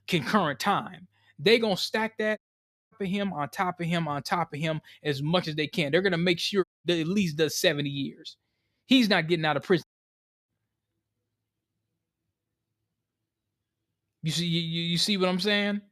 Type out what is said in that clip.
concurrent time. They're going to stack that top of him, on top of him, on top of him as much as they can. They're going to make sure does, at least does 70 years. He's not getting out of prison You see, you, you see what I'm saying.